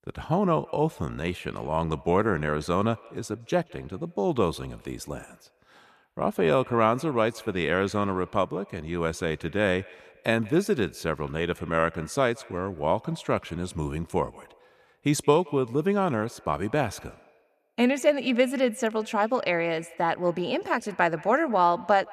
The Tohono Otham Nation along the border in Arizona is objecting to the bulldozing of these lands. Rafael Carranza writes for the Arizona Republic and USA Today and visited several Native American sites where wall construction is moving forward. He spoke with Living on Earth's Bobby Bascom. I understand that you visited several tribal areas that will be impacted by the border wall, but